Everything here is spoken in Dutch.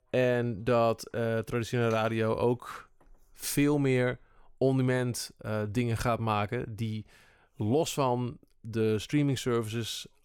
en dat uh, traditionele radio ook veel meer on-demand uh, dingen gaat maken... die los van de streaming services